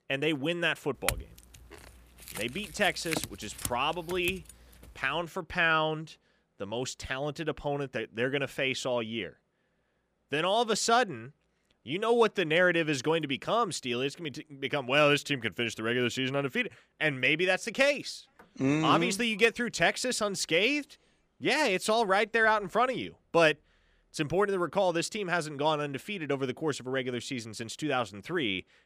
and they win that football game and they beat Texas, which is probably pound for pound the most talented opponent that they're going to face all year, then all of a sudden, you know what the narrative is going to become, Steele. It's going be to become, well, this team can finish the regular season undefeated. And maybe that's the case. Mm-hmm. Obviously, you get through Texas unscathed. Yeah, it's all right there out in front of you. But it's important to recall this team hasn't gone undefeated over the course of a regular season since 2003,